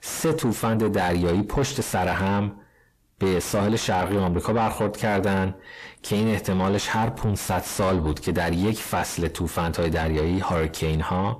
سه طوفان دریایی پشت سر هم به ساحل شرقی آمریکا برخورد کردند که این احتمالش هر 500 سال بود که در یک فصل طوفان‌های دریایی هارکین ها